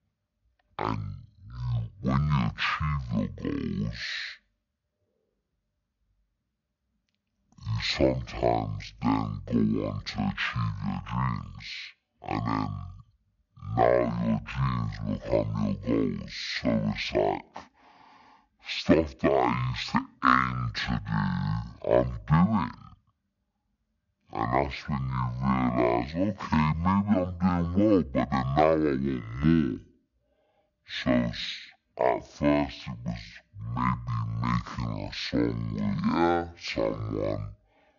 And you, when you achieve your goals, you sometimes then go on to achieve your dreams. And then now your dreams become your goals. So it's like stuff that I used to aim to do, I'm doing. And that's when you realize, okay, maybe I'm doing well, but then now I want more. So at first it was maybe making a song with yeah. someone.